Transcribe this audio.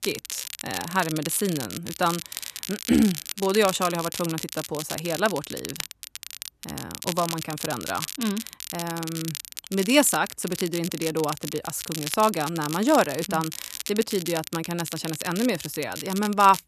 Här är medicinen. Utan Både jag och Charlie har varit tvungna att titta på så här hela vårt liv och vad man kan förändra. Mm. Um, med det sagt så betyder inte det då att det blir askungensaga när man gör det. Utan mm. Det betyder ju att man kan nästan känna sig ännu mer frustrerad. Ja, men va?